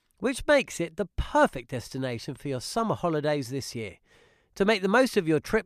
which makes it the perfect destination for your summer holidays this year. To make the most of your